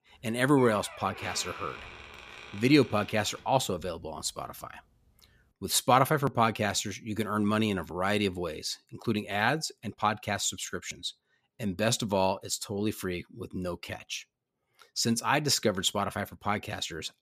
and everywhere else podcasts are heard. Video podcasts are also available on Spotify with spotify for podcasters you can earn money in a variety of ways including ads and podcast subscriptions and best of all it's totally free with no catch since i discovered spotify for podcasters